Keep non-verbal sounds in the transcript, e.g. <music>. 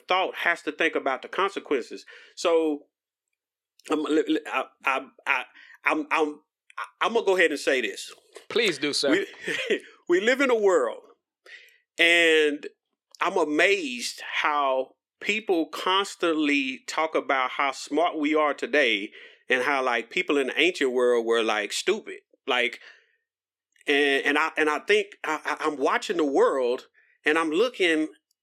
thought has to think about the consequences so I'm, I, I, I, I'm, I'm, I'm, I'm gonna go ahead and say this please do so we, <laughs> we live in a world and I'm amazed how people constantly talk about how smart we are today and how like people in the ancient world were like stupid like and and I, and I think I, I, I'm watching the world. And I'm looking,